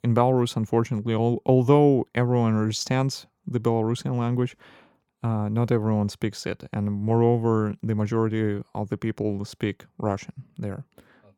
in belarus unfortunately al- although everyone understands the belarusian language uh, not everyone speaks it and moreover the majority of the people speak russian there okay.